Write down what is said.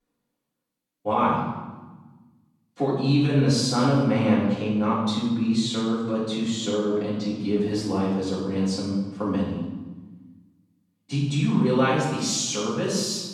Why? For even the Son of Man came not to be served, but to serve and to give his life as a ransom for many. Do, do you realize the service